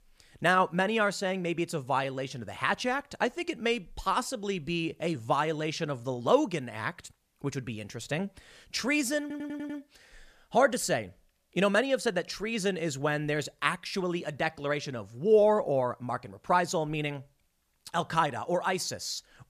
Now, many are saying maybe it's a violation of the Hatch Act. I think it may possibly be a violation of the Logan Act, which would be interesting. Treason, hard to say. You know, many have said that treason is when there's actually a declaration of war or mark and reprisal, meaning al-qaeda or isis